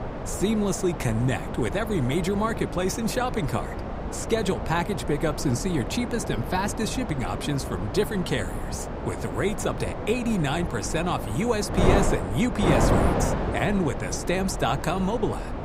seamlessly connect with every major marketplace and shopping cart. Schedule package pickups and see your cheapest and fastest shipping options from different carriers. With rates up to 89% off USPS and UPS rates. And with the Stamps.com mobile app,